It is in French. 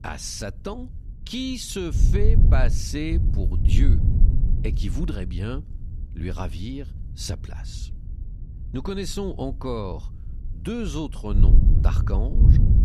à Satan, qui se fait passer pour Dieu et qui voudrait bien lui ravir sa place. Nous connaissons encore deux autres noms d'archange